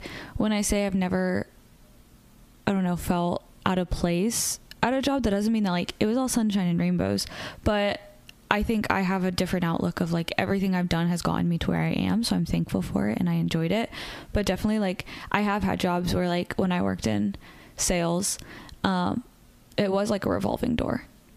when I say I've never I don't know felt out of place at a job that doesn't mean that like it was all sunshine and rainbows, but I think I have a different outlook of like everything I've done has gotten me to where I am so I'm thankful for it and I enjoyed it but definitely like I have had jobs where like when I worked in sales um it was like a revolving door